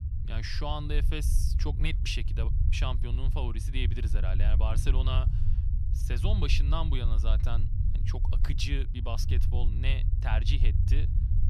yani şu anda Efes çok net bir şekilde şampiyonluğun favorisi diyebiliriz herhalde. Yani Barcelona hı hı. sezon başından bu yana zaten hani çok akıcı bir basketbol ne tercih etti.